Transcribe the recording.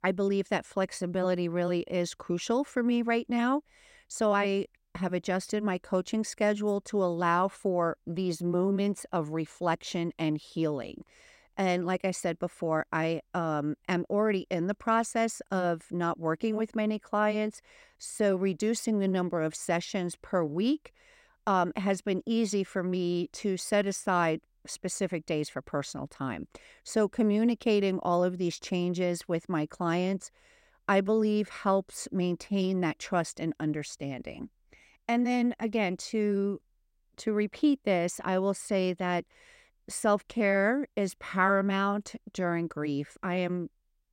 I believe that flexibility really is crucial for me right now. So I, have adjusted my coaching schedule to allow for these moments of reflection and healing. And like I said before, I um, am already in the process of not working with many clients. So, reducing the number of sessions per week um, has been easy for me to set aside specific days for personal time. So, communicating all of these changes with my clients, I believe helps maintain that trust and understanding. And then again, to to repeat this, I will say that self care is paramount during grief. I am